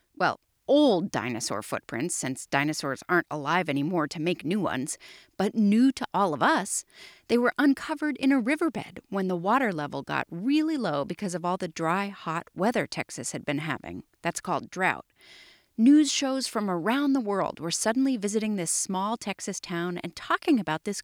Well, Old dinosaur footprints, since dinosaurs aren't alive anymore to make new ones, but new to all of us. They were uncovered in a riverbed when the water level got really low because of all the dry, hot weather Texas had been having. That's called drought. News shows from around the world were suddenly visiting this small Texas town and talking about this